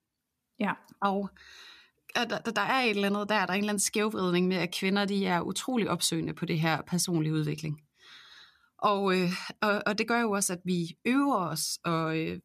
Ja. Og at, at der, er et eller andet der, der er en eller anden skævvridning med, at kvinder de er utrolig opsøgende på det her personlige udvikling. Og, øh, og, og det gør jo også, at vi øver os, og